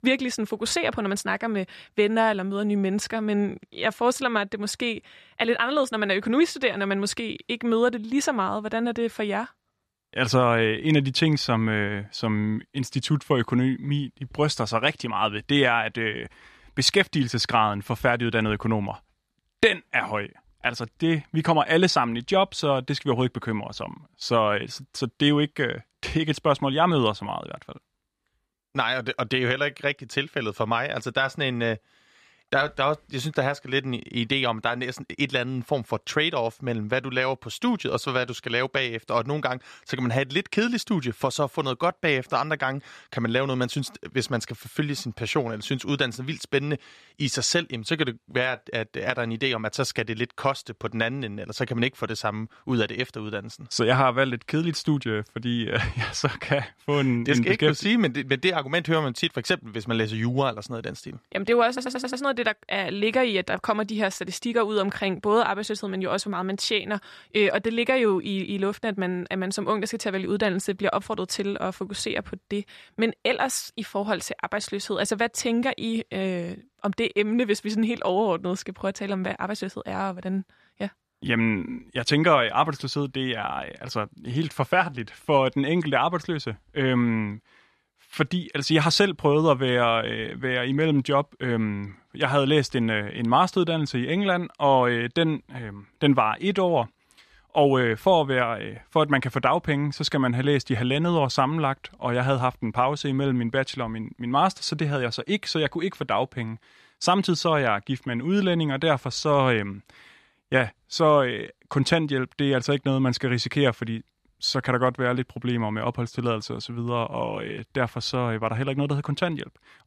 virkelig sådan, fokuserer på, når man snakker med venner eller møder nye mennesker. Men jeg forestiller mig, at det måske er lidt anderledes, når man er økonomistuderende, og man måske ikke møder det lige så meget. Hvordan er det for jer? Altså, øh, en af de ting, som, øh, som Institut for Økonomi brøster sig rigtig meget ved, det er, at øh, beskæftigelsesgraden for færdiguddannede økonomer, den er høj. Altså, det, vi kommer alle sammen i job, så det skal vi overhovedet ikke bekymre os om. Så, øh, så, så det er jo ikke, øh, det er ikke et spørgsmål, jeg møder så meget i hvert fald. Nej, og det, og det er jo heller ikke rigtig tilfældet for mig. Altså, der er sådan en. Øh... Der er, der er, jeg synes, der hersker lidt en idé om, der er næsten et eller andet form for trade-off mellem, hvad du laver på studiet, og så hvad du skal lave bagefter. Og at nogle gange, så kan man have et lidt kedeligt studie, for så at få noget godt bagefter. Andre gange kan man lave noget, man synes, hvis man skal forfølge sin passion, eller synes uddannelsen er vildt spændende i sig selv, jamen, så kan det være, at, er der en idé om, at så skal det lidt koste på den anden ende, eller så kan man ikke få det samme ud af det efter uddannelsen. Så jeg har valgt et kedeligt studie, fordi jeg så kan få en, jeg skal en bekæft... sig, Det skal ikke sige, men det, argument hører man tit, for eksempel, hvis man læser jura eller sådan noget i den stil. Jamen, det er også noget det, der ligger i, at der kommer de her statistikker ud omkring både arbejdsløshed, men jo også, hvor meget man tjener. Øh, og det ligger jo i, i luften, at man, at man som ung, der skal til at vælge uddannelse, bliver opfordret til at fokusere på det. Men ellers i forhold til arbejdsløshed, altså hvad tænker I øh, om det emne, hvis vi sådan helt overordnet skal prøve at tale om, hvad arbejdsløshed er og hvordan? Ja. Jamen, jeg tænker, at arbejdsløshed, det er altså helt forfærdeligt for den enkelte arbejdsløse. Øhm, fordi, altså jeg har selv prøvet at være, øh, være imellem job- øh, jeg havde læst en, en masteruddannelse i England, og øh, den, øh, den var et år, og øh, for, at være, øh, for at man kan få dagpenge, så skal man have læst i halvandet år sammenlagt, og jeg havde haft en pause imellem min bachelor og min, min master, så det havde jeg så ikke, så jeg kunne ikke få dagpenge. Samtidig så er jeg gift med en udlænding, og derfor så, øh, ja, så øh, kontanthjælp, det er altså ikke noget, man skal risikere, fordi... Så kan der godt være lidt problemer med opholdstilladelse osv. Og, og derfor så var der heller ikke noget, der hed kontanthjælp.